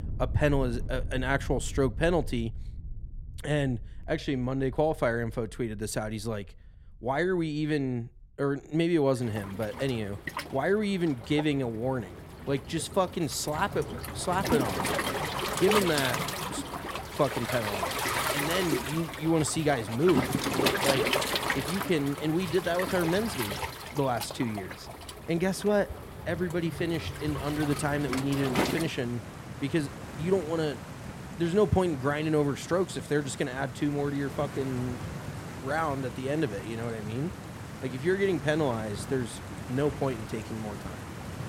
a penalty, an actual stroke penalty. And actually Monday qualifier info tweeted this out. He's like, why are we even or maybe it wasn't him but anyway why are we even giving a warning like just fucking slap it slap it on him give him that fucking penalty and then you you want to see guys move like if you can and we did that with our mens league the last 2 years and guess what everybody finished in under the time that we needed them to finish in because you don't want to there's no point in grinding over strokes if they're just going to add two more to your fucking round at the end of it you know what i mean like, if you're getting penalized, there's no point in taking more time.